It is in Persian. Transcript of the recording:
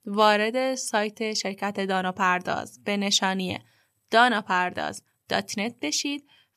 وارد سایت شرکت دانا پرداز به نشانی دانا پرداز بشید